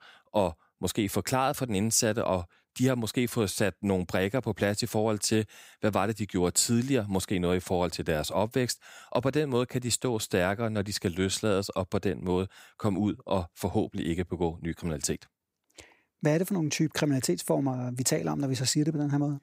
og Måske forklaret for den indsatte, og de har måske fået sat nogle brækker på plads i forhold til, hvad var det, de gjorde tidligere, måske noget i forhold til deres opvækst, og på den måde kan de stå stærkere, når de skal løslades, og på den måde komme ud og forhåbentlig ikke begå ny kriminalitet. Hvad er det for nogle typer kriminalitetsformer, vi taler om, når vi så siger det på den her måde?